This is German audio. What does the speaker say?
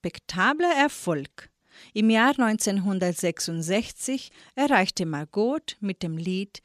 Erfolg. Im Jahr 1966 erreichte Margot mit dem Lied